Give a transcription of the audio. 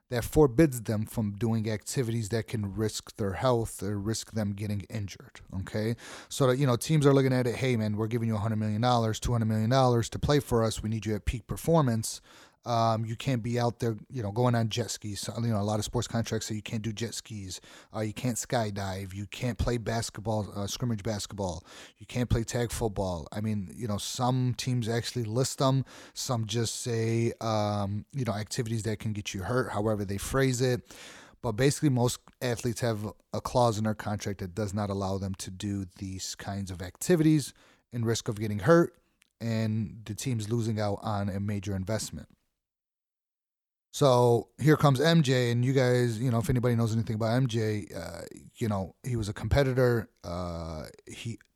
that forbids them from doing activities that can risk their health or risk them getting injured okay so that you know teams are looking at it hey man we're giving you 100 million dollars 200 million dollars to play for us we need you at peak performance um, you can't be out there, you know, going on jet skis. So, you know, a lot of sports contracts say you can't do jet skis, uh, you can't skydive, you can't play basketball, uh, scrimmage basketball, you can't play tag football. I mean, you know, some teams actually list them. Some just say, um, you know, activities that can get you hurt. However, they phrase it. But basically, most athletes have a clause in their contract that does not allow them to do these kinds of activities in risk of getting hurt, and the team's losing out on a major investment. So here comes MJ, and you guys, you know, if anybody knows anything about MJ, uh, you know he was a competitor. Uh,